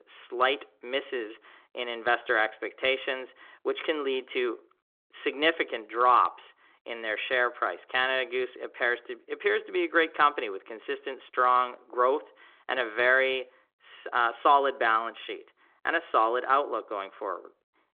slight misses in investor expectations, which can lead to significant drops in their share price. Canada Goose appears to, appears to be a great company with consistent strong growth and a very uh, solid balance sheet and a solid outlook going forward.